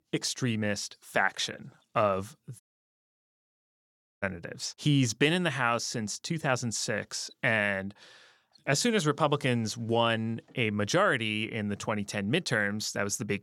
extremist faction of the representatives he's been in the house since 2006 and as soon as republicans won a majority in the 2010 midterms that was the